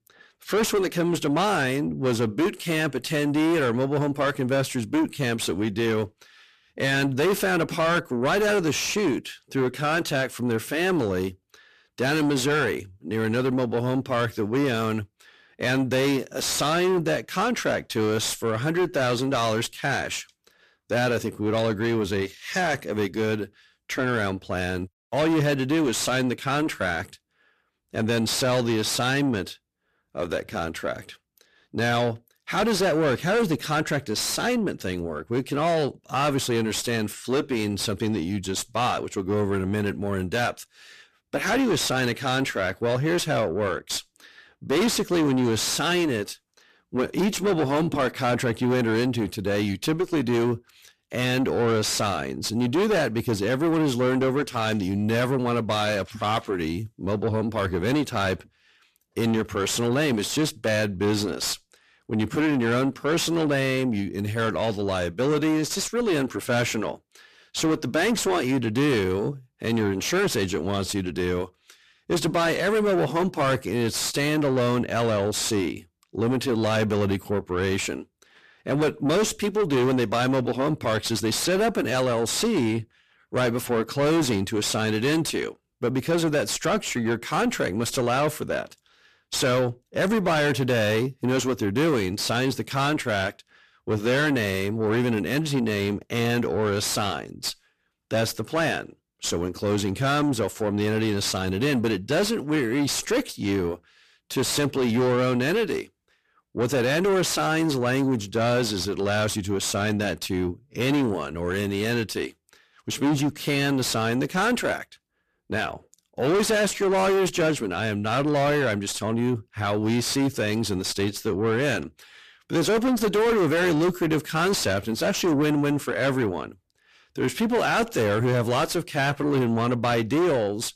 First one that comes to mind was a boot camp attendee at our mobile home park investors boot camps that we do. And they found a park right out of the chute through a contact from their family down in Missouri near another mobile home park that we own. And they assigned that contract to us for $100,000 cash. That I think we would all agree was a heck of a good turnaround plan. All you had to do was sign the contract and then sell the assignment of that contract. Now, how does that work? How does the contract assignment thing work? We can all obviously understand flipping something that you just bought, which we'll go over in a minute more in depth. But how do you assign a contract? Well, here's how it works. Basically, when you assign it, each mobile home park contract you enter into today, you typically do and/or assigns. And you do that because everyone has learned over time that you never want to buy a property, mobile home park of any type, in your personal name. It's just bad business. When you put it in your own personal name, you inherit all the liability. It's just really unprofessional. So, what the banks want you to do, and your insurance agent wants you to do, is to buy every mobile home park in its standalone LLC, limited liability corporation. And what most people do when they buy mobile home parks is they set up an LLC right before closing to assign it into. But because of that structure, your contract must allow for that. So, every buyer today who knows what they're doing signs the contract with their name or even an entity name and or assigns. That's the plan so when closing comes i'll form the entity and assign it in but it doesn't restrict you to simply your own entity what that and or assigns language does is it allows you to assign that to anyone or any entity which means you can assign the contract now always ask your lawyer's judgment i am not a lawyer i'm just telling you how we see things in the states that we're in but this opens the door to a very lucrative concept and it's actually a win-win for everyone there's people out there who have lots of capital and want to buy deals,